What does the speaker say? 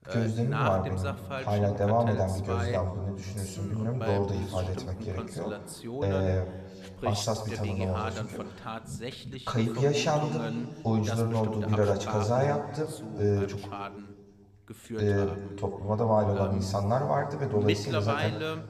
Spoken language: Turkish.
gözlemim var benim. Hala devam eden bir gözlem bu. Ne düşünürsün bilmiyorum. Doğru da ifade etmek gerekiyor. Ee, hassas bir tanımlama olacak çünkü. Kayıp yaşandı. Oyuncuların olduğu bir araç kaza yaptı. Ee, çok... E, toplumada mal olan insanlar vardı ve dolayısıyla zaten...